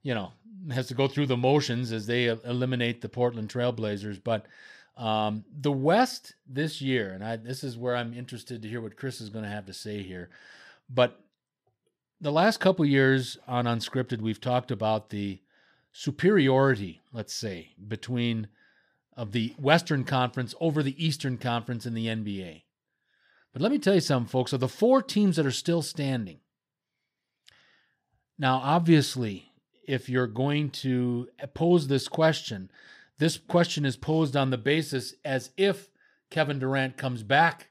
you know has to go through the motions as they eliminate the portland trailblazers but um the west this year and i this is where i'm interested to hear what chris is going to have to say here but the last couple of years on unscripted we've talked about the superiority let's say between of the western conference over the eastern conference in the nba but let me tell you some folks of the four teams that are still standing now obviously if you're going to pose this question this question is posed on the basis as if Kevin Durant comes back